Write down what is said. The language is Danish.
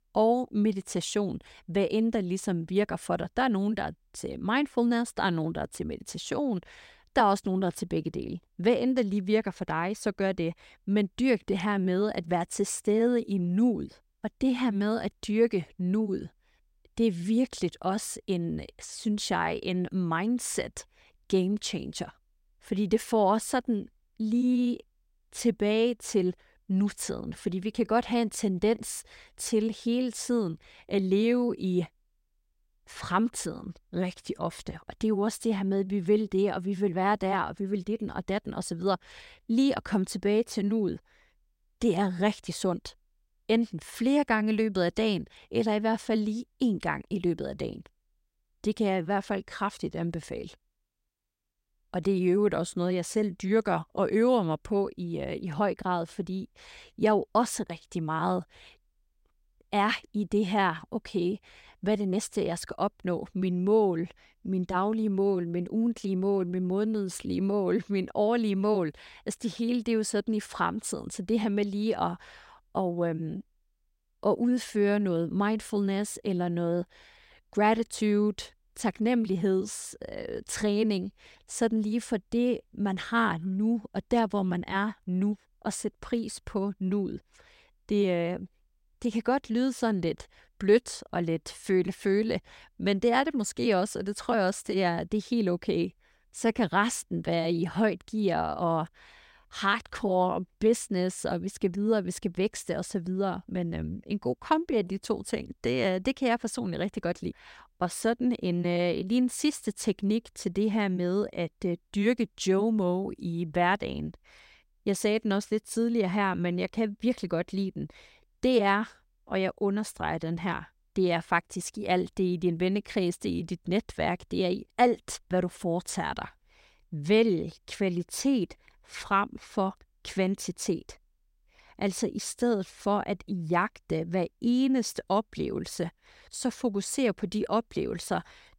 og meditation, hvad end der ligesom virker for dig. Der er nogen, der er til mindfulness, der er nogen, der er til meditation, der er også nogen, der er til begge dele. Hvad end der lige virker for dig, så gør det. Men dyrk det her med at være til stede i nuet. Og det her med at dyrke nuet, det er virkelig også en, synes jeg, en mindset game changer. Fordi det får også sådan lige tilbage til, nutiden. Fordi vi kan godt have en tendens til hele tiden at leve i fremtiden rigtig ofte. Og det er jo også det her med, at vi vil det, og vi vil være der, og vi vil det den og datten osv. Lige at komme tilbage til nuet, det er rigtig sundt. Enten flere gange i løbet af dagen, eller i hvert fald lige en gang i løbet af dagen. Det kan jeg i hvert fald kraftigt anbefale. Og det er i øvrigt også noget, jeg selv dyrker og øver mig på i, øh, i høj grad, fordi jeg jo også rigtig meget er i det her, okay, hvad er det næste, jeg skal opnå? Min mål, min daglige mål, min ugentlige mål, min månedslige mål, min årlige mål. Altså det hele, det er jo sådan i fremtiden. Så det her med lige at, og, øh, at udføre noget mindfulness eller noget gratitude, taknemmelighedstræning, sådan lige for det, man har nu, og der, hvor man er nu, og sætte pris på nuet. Det kan godt lyde sådan lidt blødt, og lidt føle-føle, men det er det måske også, og det tror jeg også, det er, det er helt okay. Så kan resten være i højt gear, og hardcore og business, og vi skal videre, vi skal vækste og så videre. Men øhm, en god kombi af de to ting, det, øh, det kan jeg personligt rigtig godt lide. Og sådan en, øh, lige en sidste teknik til det her med at øh, dyrke Jomo i hverdagen. Jeg sagde den også lidt tidligere her, men jeg kan virkelig godt lide den. Det er, og jeg understreger den her, det er faktisk i alt, det er i din vennekreds, det er i dit netværk, det er i alt, hvad du foretager dig. Vælg kvalitet, frem for kvantitet. Altså i stedet for at jagte hver eneste oplevelse, så fokuser på de oplevelser,